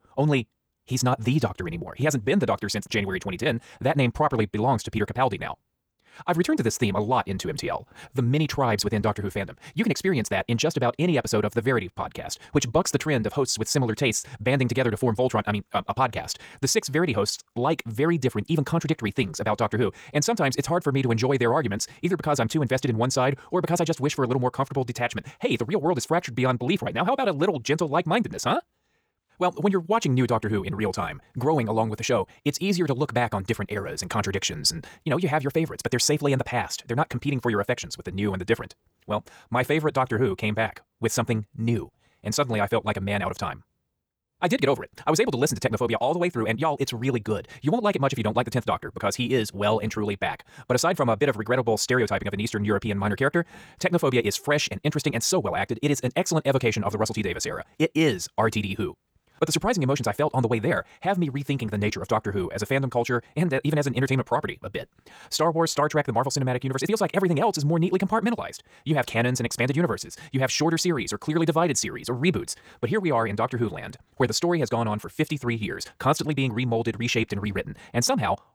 Only he's not the doctor anymore. He hasn't been the doctor since January 2010. That name properly belongs to Peter Capaldi now. I've returned to this theme a lot in 2MTL, the many tribes within Doctor Who fandom. You can experience that in just about any episode of the Verity podcast, which bucks the trend of hosts with similar tastes banding together to form Voltron, I mean, um, a podcast. The six Verity hosts. Like very different, even contradictory things about Doctor Who. And sometimes it's hard for me to enjoy their arguments, either because I'm too invested in one side or because I just wish for a little more comfortable detachment. Hey, the real world is fractured beyond belief right now. How about a little gentle like mindedness, huh? Well, when you're watching new Doctor Who in real time, growing along with the show, it's easier to look back on different eras and contradictions, and, you know, you have your favorites, but they're safely in the past. They're not competing for your affections with the new and the different. Well, my favorite Doctor Who came back with something new, and suddenly I felt like a man out of time. I did get over it. I was able to listen to Technophobia all the way through, and y'all, it's really good. You won't like it much if you don't like The Tenth Doctor, because he is well and truly back. But aside from a bit of regrettable stereotyping of an Eastern European minor character, Technophobia is fresh and interesting and so well acted, it is an excellent evocation of the Russell T. Davis era. It is RTD Who. But the surprising emotions I felt on the way there have me rethinking the nature of Doctor Who as a fandom culture and even as an entertainment property a bit. Star Wars, Star Trek, the Marvel Cinematic Universe, it feels like everything else is more neatly compartmentalized. You have canons and expanded universes, you have shorter series or clearly divided series or reboots. But here we are in Doctor Who land. Where the story has gone on for 53 years, constantly being remolded, reshaped, and rewritten. And somehow,